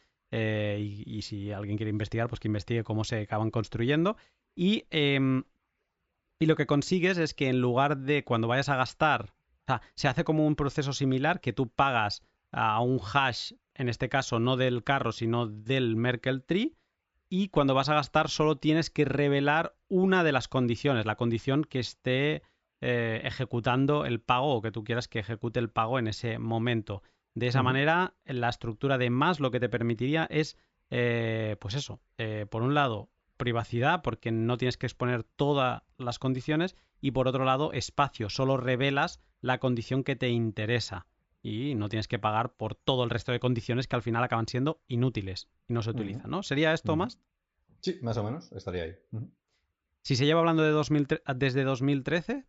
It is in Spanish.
Eh, y, y si alguien quiere investigar, pues que investigue cómo se acaban construyendo. Y, eh, y lo que consigues es que, en lugar de cuando vayas a gastar, o sea, se hace como un proceso similar que tú pagas a un hash, en este caso no del carro, sino del Merkle tree. Y cuando vas a gastar, solo tienes que revelar una de las condiciones, la condición que esté eh, ejecutando el pago o que tú quieras que ejecute el pago en ese momento de esa uh-huh. manera, la estructura de más lo que te permitiría es, eh, pues eso, eh, por un lado, privacidad, porque no tienes que exponer todas las condiciones, y por otro lado, espacio, solo revelas la condición que te interesa. y no tienes que pagar por todo el resto de condiciones que al final acaban siendo inútiles. y no se uh-huh. utilizan. no sería esto uh-huh. más? sí, más o menos estaría ahí. Uh-huh. si se lleva hablando de tre- desde 2013,